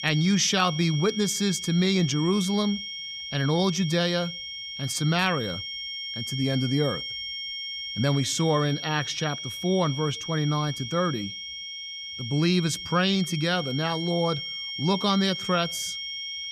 and you shall be witnesses to me in Jerusalem and in all Judea and Samaria and to the end of the earth. And then we saw in Acts chapter 4 and verse 29 to 30 the believers praying together Now, Lord, look on their threats